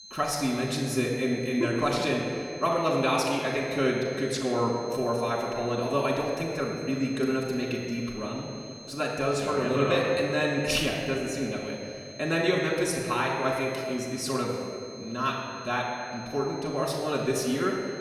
Krusty mentions it in in their question. Robert Lewandowski, I think, could could score four or five for Poland. Although I don't think they're really good enough to make a deep run, so that does hurt they a little bit. Are. And then yeah, it doesn't seem that way. And then you have Memphis Depay, who I think is is sort of. Not that important to Barcelona this year,